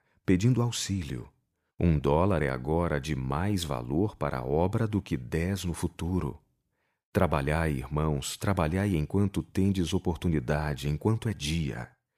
pedindo auxílio. Um dólar é agora de mais valor para a obra do que dez no futuro. Trabalhai, irmãos, trabalhai enquanto tendes oportunidade, enquanto é dia.